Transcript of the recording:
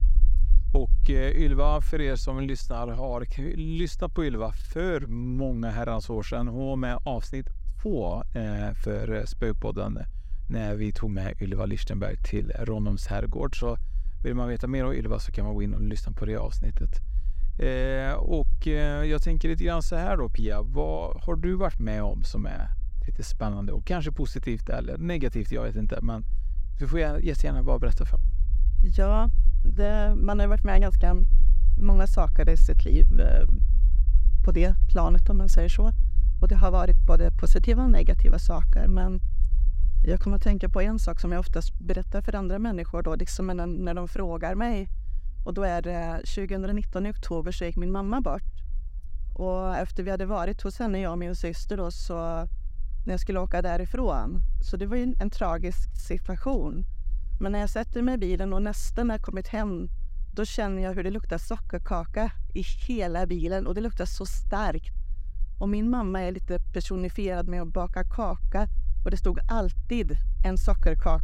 Och Ylva, för er som lyssnar, har lyssnat på Ylva för många herrans år sedan. Hon var med avsnitt två för Spöpodden när vi tog med Ulva Listenberg till Rånums herrgård. Så vill man veta mer om Ulva så kan man gå in och lyssna på det avsnittet. Eh, och eh, jag tänker lite grann så här, då, Pia, vad har du varit med om som är lite spännande och kanske positivt eller negativt? jag vet inte. Men Du får jag gärna bara berätta för mig. Ja, det, man har varit med ganska många saker i sitt liv på det planet, om man säger så. Och Det har varit både positiva och negativa saker. Men jag kommer att tänka på en sak som jag oftast berättar för andra människor då, liksom när, de, när de frågar mig. Och då är det 2019 i oktober så gick min mamma bort. Och efter vi hade varit hos henne, jag och min syster, då, så när jag skulle åka därifrån. Så det var ju en, en tragisk situation. Men när jag sätter mig i bilen och nästan har kommit hem, då känner jag hur det luktar sockerkaka i hela bilen och det luktar så starkt. Och min mamma är lite personifierad med att baka kaka och det stod alltid en